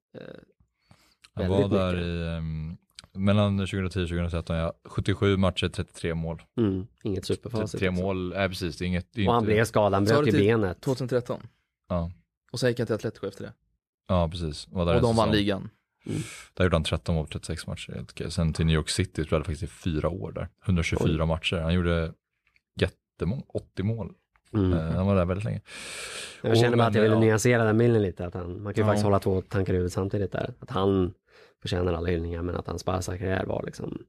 Ja. Han eh, var mycket. där i... Um... Mellan 2010 och 2013, ja, 77 matcher, 33 mål. Mm, inget superfast. 33 också. mål, nej, precis, det är precis. Och han blev skadad, benet. 2013? Ja. Och sen gick han till Atletico efter det. Ja, precis. Och, och de är så, vann så, ligan. Mm. Där gjorde han 13 mål, 36 matcher, Sen till New York City, tror jag faktiskt i fyra år där, 124 Oj. matcher. Han gjorde jättemånga, 80 mål. Mm. Men han var där väldigt länge. Jag känner och, mig men, att jag vill ja. nyansera den bilden lite. Att han, man kan ju ja. faktiskt hålla två tankar i samtidigt där. Att han förtjänar alla hyllningar men att hans karriär var liksom